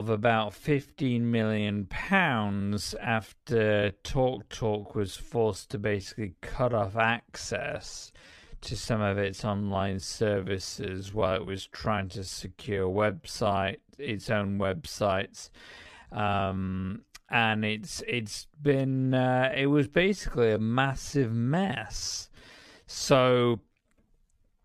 about fifteen million pounds. After TalkTalk Talk was forced to basically cut off access to some of its online services while it was trying to secure website, its own websites, um, and it's it's been uh, it was basically a massive mess. So